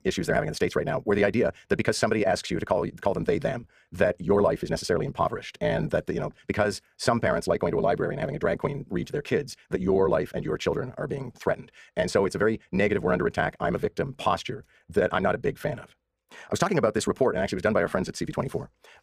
issues they're having in the states right now, where the idea that because somebody asks you to call call them they them, that your life is necessarily impoverished, and that the, you know because some parents like going to a library and having a drag queen read to their kids, that your life and your children are being threatened. And so it's a very negative. We're under attack. I'm a victim posture that I'm not a big fan of. I was talking about this report, and actually it was done by our friends at CP24.